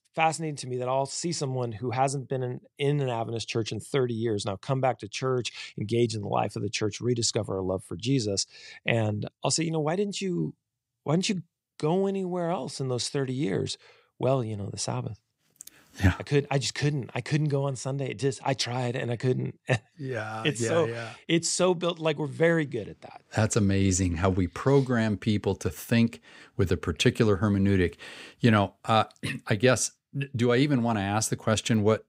fascinating to me that i'll see someone who hasn't been in, in an adventist church in 30 years now come back to church engage in the life of the church rediscover a love for jesus and i'll say you know why didn't you why did not you go anywhere else in those 30 years well you know the sabbath yeah. I could. I just couldn't. I couldn't go on Sunday. It just. I tried and I couldn't. yeah, it's yeah, so. Yeah. It's so built like we're very good at that. That's amazing how we program people to think with a particular hermeneutic. You know, uh, I guess. Do I even want to ask the question? What